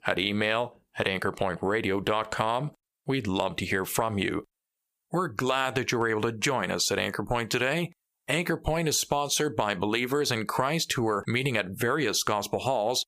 at email at anchorpointradio.com? We'd love to hear from you. We're glad that you were able to join us at Anchor Point today. Anchor Point is sponsored by believers in Christ who are meeting at various gospel halls.